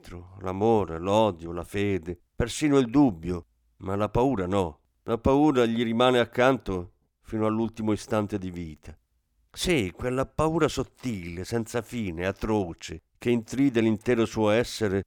l'amore, l'odio, la fede, persino il dubbio, ma la paura no. La paura gli rimane accanto fino all'ultimo istante di vita. Sì, quella paura sottile, senza fine, atroce, che intride l'intero suo essere,